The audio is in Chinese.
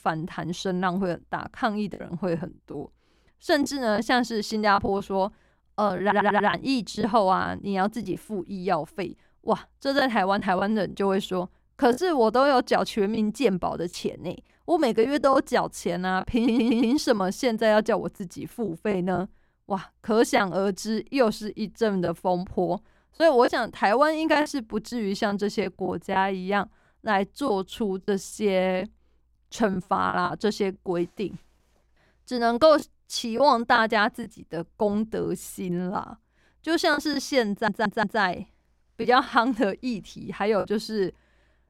反弹声浪会大，抗议的人会很多。甚至呢，像是新加坡说，呃，染疫之后啊，你要自己付医药费。哇，这在台湾，台湾人就会说：“可是我都有缴全民健保的钱呢，我每个月都有缴钱啊，凭什么现在要叫我自己付费呢？”哇，可想而知，又是一阵的风波。所以，我想台湾应该是不至于像这些国家一样来做出这些惩罚啦、这些规定，只能够期望大家自己的公德心啦，就像是现在。比较夯的议题，还有就是